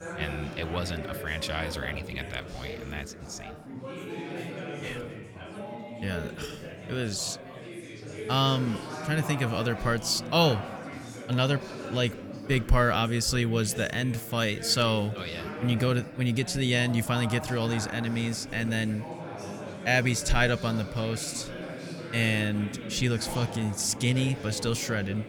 and it wasn't a franchise or anything at that point and that's insane yeah yeah it was um I'm trying to think of other parts oh another like big part obviously was the end fight so oh yeah when you go to when you get to the end you finally get through all these enemies and then abby's tied up on the post and she looks fucking skinny but still shredded